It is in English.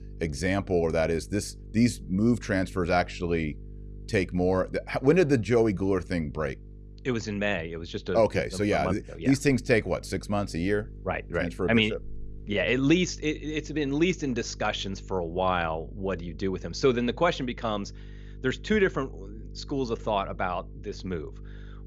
example or that is this these move transfers actually take more the, when did the joey Guler thing break it was in may it was just a okay a, so a, yeah, a month ago, yeah these things take what six months a year right transfer right, right. i mean show. yeah at least it, it's been at least in discussions for a while what do you do with them so then the question becomes there's two different schools of thought about this move.